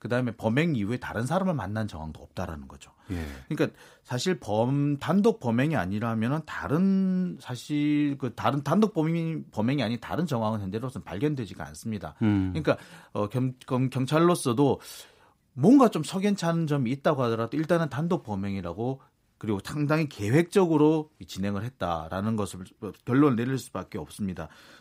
그다음에 범행 이후에 다른 사람을 만난 정황도 없다라는 거죠. 예. 그러니까 사실 범 단독 범행이 아니라면은 다른 사실 그 다른 단독 범행이 아닌 다른 정황은 현재로서는 발견되지가 않습니다 음. 그러니까 어, 경, 경, 경, 경찰로서도 뭔가 좀 석연찮은 점이 있다고 하더라도 일단은 단독 범행이라고 그리고 상당히 계획적으로 진행을 했다라는 것을 결론을 내릴 수밖에 없습니다